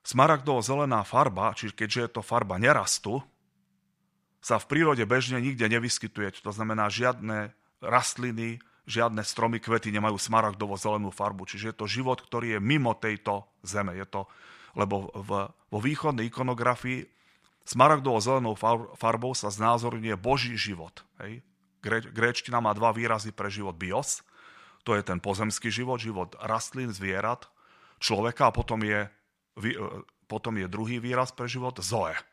smaragdovo-zelená farba, čiže keďže je to farba nerastu, sa v prírode bežne nikde nevyskytuje. To znamená, že žiadne rastliny, žiadne stromy, kvety nemajú smaragdovo-zelenú farbu. Čiže je to život, ktorý je mimo tejto zeme. Je to, lebo v, vo východnej ikonografii smaragdovo-zelenou farbou sa znázorňuje boží život. Gréčtina má dva výrazy pre život bios to je ten pozemský život, život rastlín, zvierat, človeka a potom je, vý, potom je, druhý výraz pre život, zoe.